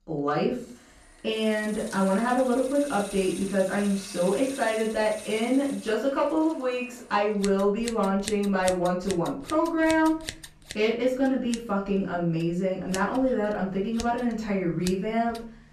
life and I want to have a little quick update because I am so excited that in just a couple of weeks, I will be launching my one to one program. It is going to be fucking amazing. And not only that, I'm thinking about an entire revamp